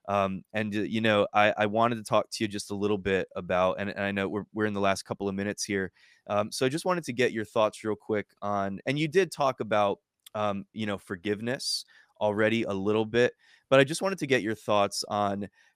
um, and you know, I, I wanted to talk to you just a little bit about, and, and I know we're, we're in the last couple of minutes here. Um, so I just wanted to get your thoughts real quick on, and you did talk about, um, you know, forgiveness already a little bit, but I just wanted to get your thoughts on